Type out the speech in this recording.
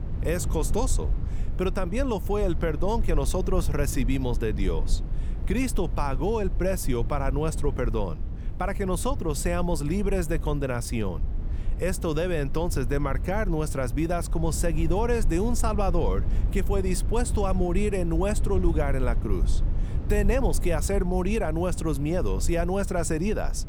Es costoso, pero también lo fue el perdón que nosotros recibimos de Dios. Cristo pagó el precio para nuestro perdón, para que nosotros seamos libres de condenación. Esto debe entonces demarcar nuestras vidas como seguidores de un Salvador que fue dispuesto a morir en nuestro lugar en la cruz. Tenemos que hacer morir a nuestros miedos y a nuestras heridas,